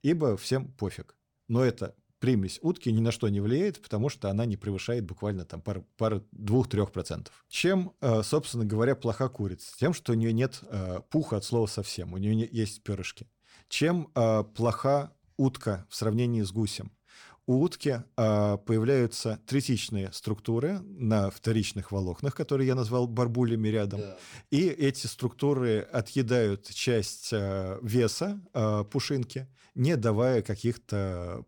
ибо всем пофиг. Но это Примесь утки ни на что не влияет, потому что она не превышает буквально там пару, пару двух-трех процентов. Чем, собственно говоря, плоха курица? Тем, что у нее нет пуха от слова совсем. У нее есть перышки. Чем плоха утка в сравнении с гусем? У Утки а, появляются третичные структуры на вторичных волокнах, которые я назвал барбулями рядом, yeah. и эти структуры отъедают часть а, веса а, пушинки, не давая каких-то